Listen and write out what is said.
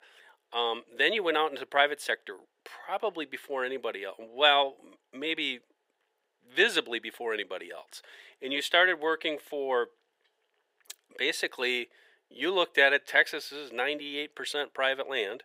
Um, then you went out into the private sector probably before anybody else. Well, maybe visibly before anybody else. And you started working for basically you looked at it Texas is 98% private land